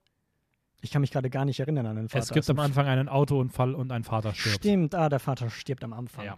Ich kann mich gerade gar nicht erinnern an einen Vater. Es gibt also am Anfang einen Autounfall und ein Vater stirbt. Stimmt, ah der Vater stirbt am Anfang. Ja,